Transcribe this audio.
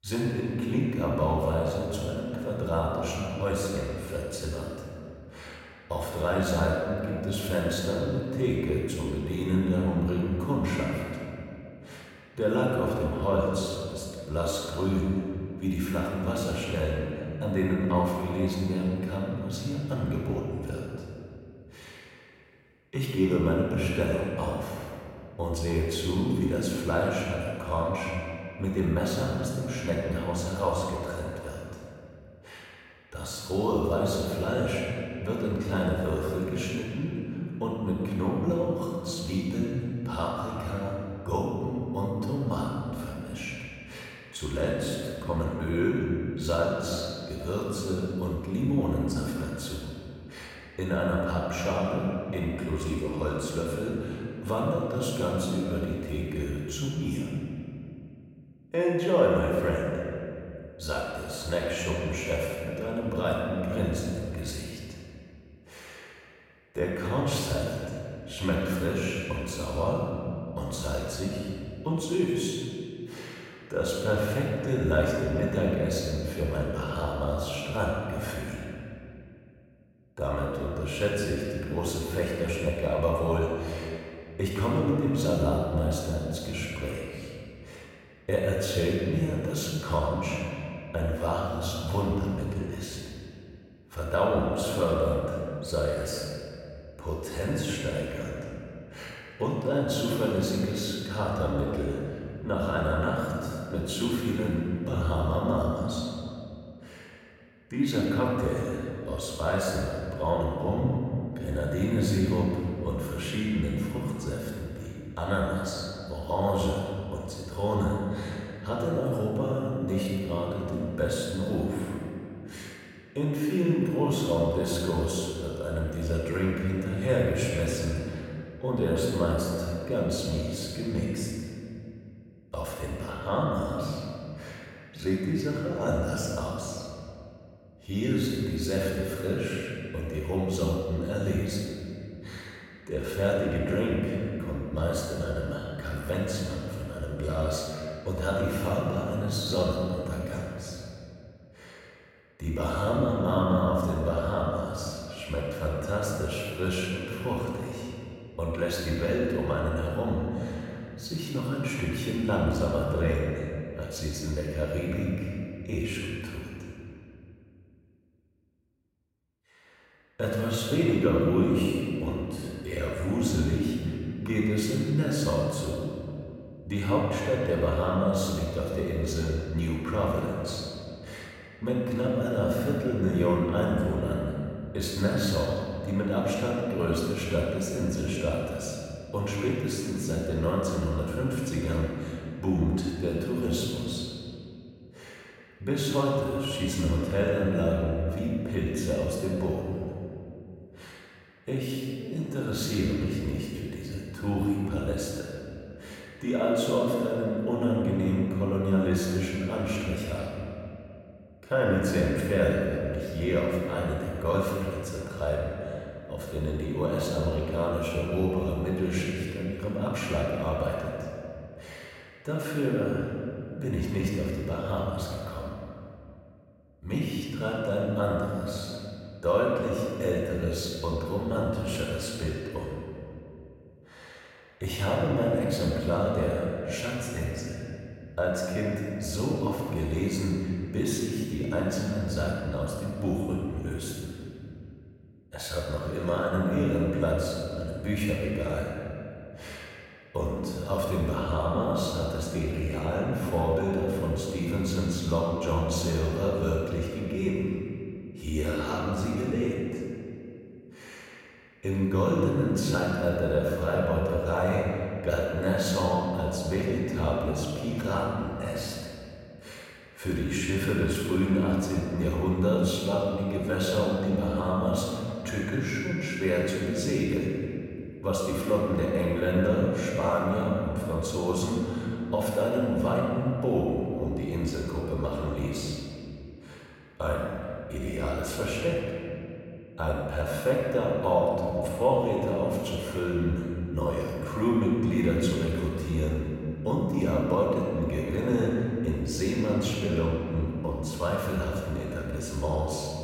sind in Klinkerbauweise zu einem quadratischen Häuschen verzimmert. Auf drei Seiten gibt es Fenster mit Theke zum Bedienen der hungrigen Kundschaft. Der Lack auf dem Holz ist blassgrün, wie die flachen Wasserstellen, an denen aufgelesen werden kann, was hier angeboten wird. Ich gebe meine Bestellung auf und sehe zu, wie das Fleisch einer Kornsch mit dem Messer aus dem Schneckenhaus herausgetrennt wird. Das rohe weiße Fleisch, wird in kleine Würfel geschnitten und mit Knoblauch, Zwiebeln, Paprika, Gurken und Tomaten vermischt. Zuletzt kommen Öl, Salz, Gewürze und Limonensaft dazu. In einer Pappschale inklusive Holzlöffel wandert das Ganze über die Theke zu mir. Enjoy, my friend, sagt der Snackschuppenchef mit einem breiten Grinsen im Gesicht. Der Conch salat schmeckt frisch und sauer und salzig und süß. Das perfekte, leichte Mittagessen für mein Bahamas Strandgefühl. Damit unterschätze ich die große Fechterschnecke aber wohl. Ich komme mit dem Salatmeister ins Gespräch. Er erzählt mir, dass Conch ein wahres Wundermittel ist. Verdauungsfördernd sei es potenzsteigernd und ein zuverlässiges Katermittel nach einer Nacht mit zu vielen Bahama Mamas. Dieser Cocktail aus weißem und braunem Rum, Grenadinesirup und verschiedenen Fruchtsäften wie Ananas, Orange und Zitrone hat in Europa nicht gerade den besten Ruf. In vielen Großraumdiskos wird einem dieser Drink hinterhergeschmissen und erst meist ganz mies gemixt. Auf den Bahamas sieht die Sache anders aus. Hier sind die Säfte frisch und die Rumsorten erlesen. Der fertige Drink kommt meist in einem Cavenzmann von einem Glas und hat die Farbe eines Sonnenuntergangs. Die Bahama-Mama auf den Bahamas schmeckt fantastisch frisch und fruchtig und lässt die Welt um einen herum sich noch ein Stückchen langsamer drehen, als sie es in der Karibik eh schon tut. Etwas weniger ruhig und eher wuselig geht es in Nassau zu. Die Hauptstadt der Bahamas liegt auf der Insel New Providence. Mit knapp einer Viertelmillion Einwohnern ist Nassau die mit Abstand größte Stadt des Inselstaates und spätestens seit den 1950ern boomt der Tourismus. Bis heute schießen Hotelanlagen wie Pilze aus dem Boden. Ich interessiere mich nicht für diese Touri-Paläste, die allzu oft einen unangenehmen kolonialistischen Anstrich haben. Keine zehn Pferde würden mich je auf einen der Golfplätze treiben, auf denen die US-amerikanische obere Mittelschicht an ihrem Abschlag arbeitet. Dafür bin ich nicht auf die Bahamas gekommen. Mich treibt ein anderes, deutlich älteres und romantischeres Bild um. Ich habe mein Exemplar der Schatzinsel als Kind so oft gelesen, bis sich die einzelnen Seiten aus dem Buchrücken lösten. Es hat noch immer einen Ehrenplatz in meinem Bücherregal. Und auf den Bahamas hat es die realen Vorbilder von Stevensons Long John Silver wirklich gegeben. Hier haben sie gelebt. Im goldenen Zeitalter der Freibeuterei galt Nassau als veritables Piratennest. Für die Schiffe des frühen 18. Jahrhunderts waren die Gewässer um die Bahamas tückisch und schwer zu besegeln, was die Flotten der Engländer, Spanier und Franzosen oft einen weiten Bogen um die Inselgruppe machen ließ. Ein ideales Versteck! Ein perfekter Ort, um Vorräte aufzufüllen, neue Crewmitglieder zu rekrutieren und die erbeuteten Gewinne in Seemannsspillunken und zweifelhaften Etablissements